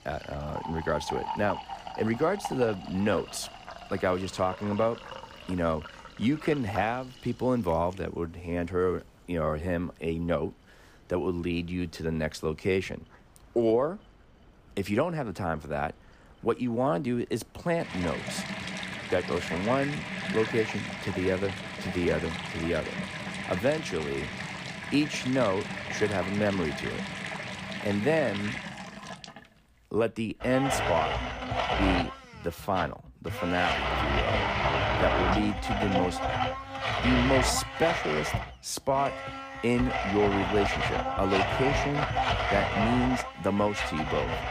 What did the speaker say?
uh, in regards to it. Now, in regards to the notes, like I was just talking about, you know, you can have people involved that would hand her, you know, or him a note that will lead you to the next location, or if you don't have the time for that, what you want to do is plant notes that goes from one location to the other, to the other, to the other. Eventually, each note should have a memory to it. And then let the end spot be the final, the finale, if you will, that will lead to the most the most specialist spot in your relationship. A location that means the most to you both.